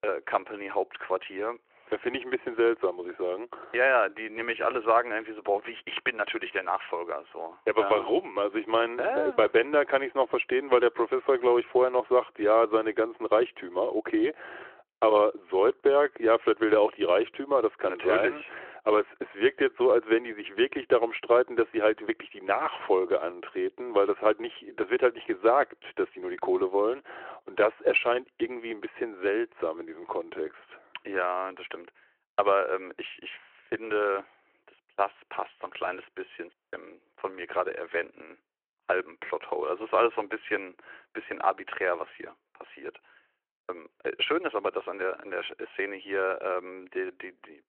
Company-Hauptquartier. Da finde ich ein bisschen seltsam, muss ich sagen. Ja, ja, die nämlich alle sagen irgendwie so: Boah, wie ich, ich bin natürlich der Nachfolger. So. Ja, aber ja. warum? Also, ich meine, äh. bei Bender kann ich es noch verstehen, weil der Professor, glaube ich, vorher noch sagt: Ja, seine ganzen Reichtümer, okay. Aber Soldberg, ja, vielleicht will der auch die Reichtümer, das kann natürlich. sein. Aber es, es wirkt jetzt so, als wenn die sich wirklich darum streiten, dass sie halt wirklich die Nachfolge antreten, weil das halt nicht, das wird halt nicht gesagt, dass die nur die Kohle wollen. Und das erscheint irgendwie ein bisschen seltsam in diesem Kontext. Ja, das stimmt. Aber ähm, ich, ich finde, das Plus passt so ein kleines bisschen dem von mir gerade erwähnten halben Plothole. Also, es ist alles so ein bisschen, bisschen arbiträr, was hier passiert. Ähm, schön ist aber, dass an der, an der Szene hier ähm, die